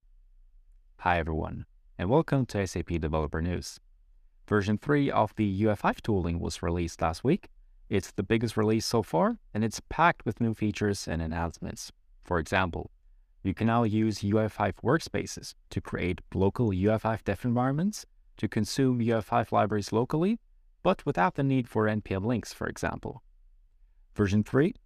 Hi, everyone, and welcome to SAP Developer News. Version 3 of the UFI 5 tooling was released last week. It's the biggest release so far, and it's packed with new features and announcements. For example, you can now use UI5 workspaces to create local UF5 dev environments to consume UF5 libraries locally, but without the need for npm links, for example. Version 3